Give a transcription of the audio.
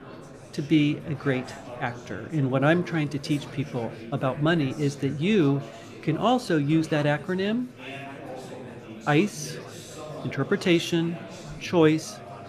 to be a great actor. And what I'm trying to teach people about money is that you can also use that acronym ICE, interpretation, choice,